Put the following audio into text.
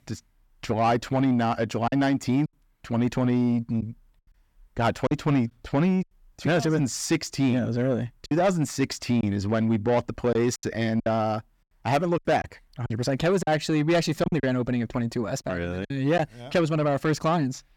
just July twenty nine, uh, July nineteenth, twenty twenty, God, 2020, 2020 no, it was 2016. Yeah, it was early. 2016 is when we bought the place, and uh, I haven't looked back. 100%. Kev was actually, we actually filmed the grand opening of 22 West back really? then. Yeah, yeah. Kev was one of our first clients.